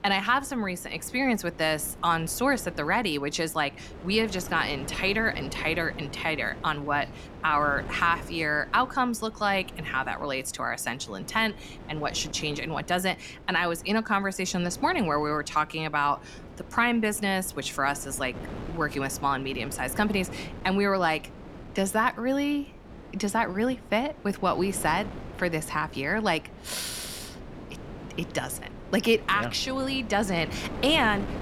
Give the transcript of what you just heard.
And I have some recent experience with this on Source at the Ready, which is like we have just gotten tighter and tighter and tighter on what our half year outcomes look like and how that relates to our essential intent and what should change and what doesn't. And I was in a conversation this morning where we were talking about the prime business which for us is like working with small and medium sized companies and we were like does that really does that really fit with what we said for this half year like it it doesn't like it yeah. actually doesn't and